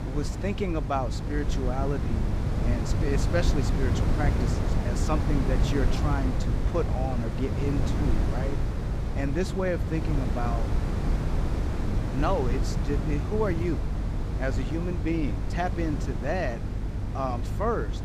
um, was thinking about spirituality and sp- especially spiritual practices as something that you're trying to put on or get into, right? Mm-hmm. And this way of thinking about, no, it's it, who are you as a human being? Tap into that. Um, first